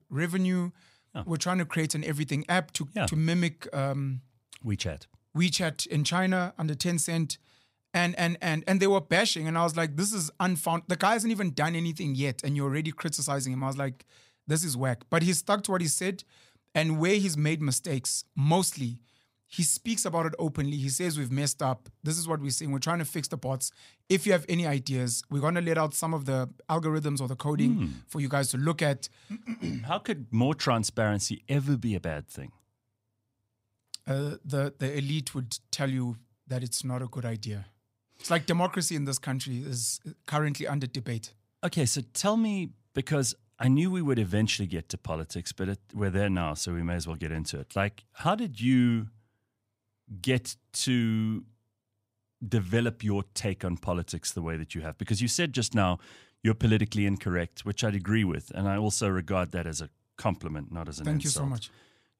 revenue. Oh. We're trying to create an everything app to, yeah. to mimic um, WeChat. WeChat in China under 10 cents. And, and, and, and they were bashing, and I was like, this is unfound. The guy hasn't even done anything yet, and you're already criticizing him. I was like, this is whack. But he stuck to what he said, and where he's made mistakes, mostly, he speaks about it openly. He says, We've messed up. This is what we're seeing. We're trying to fix the bots. If you have any ideas, we're going to let out some of the algorithms or the coding mm. for you guys to look at. How could more transparency ever be a bad thing? Uh, the, the elite would tell you that it's not a good idea. It's like democracy in this country is currently under debate. Okay, so tell me because I knew we would eventually get to politics, but it, we're there now, so we may as well get into it. Like, how did you get to develop your take on politics the way that you have? Because you said just now you're politically incorrect, which I'd agree with, and I also regard that as a compliment, not as an Thank insult. Thank you so much.